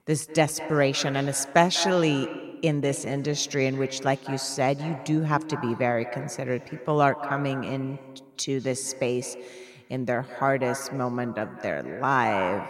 this desperation and especially in this industry in which like you said you do have to be very considerate people are coming into this space in their hardest moment of their